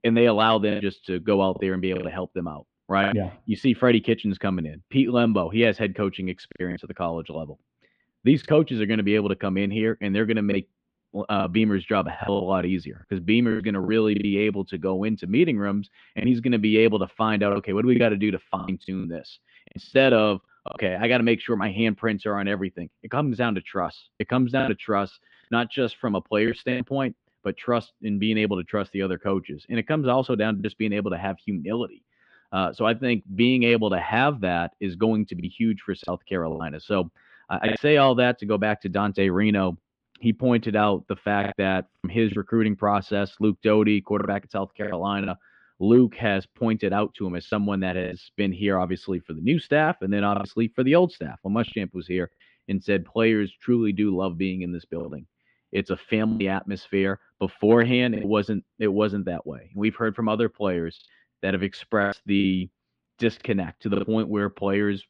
and they allow them just to go out there and be able to help them out. Right. Yeah. You see Freddie Kitchens coming in. Pete Lembo, he has head coaching experience at the college level. These coaches are going to be able to come in here and they're going to make uh, beamer's job a hell of a lot easier because beamer's going to really be able to go into meeting rooms and he's going to be able to find out okay what do we got to do to fine-tune this instead of okay i got to make sure my handprints are on everything it comes down to trust it comes down to trust not just from a player standpoint but trust in being able to trust the other coaches and it comes also down to just being able to have humility uh, so i think being able to have that is going to be huge for south carolina so i, I say all that to go back to dante reno he pointed out the fact that from his recruiting process, Luke Doty, quarterback at South Carolina, Luke has pointed out to him as someone that has been here, obviously for the new staff, and then obviously for the old staff Well, Muschamp was here, and said players truly do love being in this building. It's a family atmosphere. Beforehand, it wasn't. It wasn't that way. We've heard from other players that have expressed the disconnect to the point where players